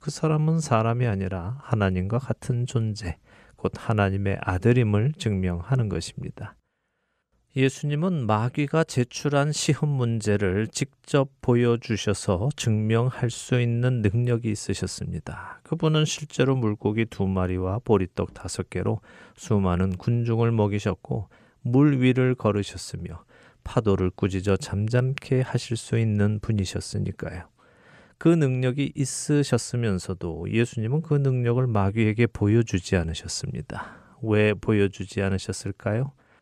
그 사람은 사람이 아니라 하나님과 같은 존재, 곧 하나님의 아들임을 증명하는 것입니다. 예수님은 마귀가 제출한 시험 문제를 직접 보여주셔서 증명할 수 있는 능력이 있으셨습니다. 그분은 실제로 물고기 두 마리와 보리떡 다섯 개로 수많은 군중을 먹이셨고 물 위를 걸으셨으며 파도를 꾸짖어 잠잠케 하실 수 있는 분이셨으니까요. 그 능력이 있으셨으면서도 예수님은 그 능력을 마귀에게 보여주지 않으셨습니다. 왜 보여주지 않으셨을까요?